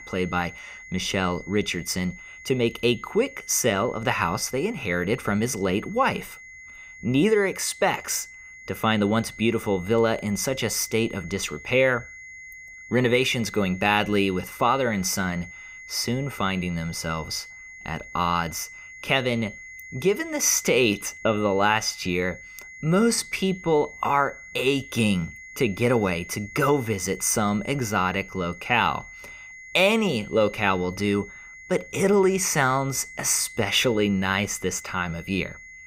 played by Michelle Richardson, to make a quick sale of the house they inherited from his late wife. Neither expects to find the once beautiful villa in such a state of disrepair. Renovations going badly, with father and son soon finding themselves at odds. Kevin, given the state of the last year, most people are aching to get away to go visit some exotic locale. Any locale will do, but Italy sounds especially nice this time of year.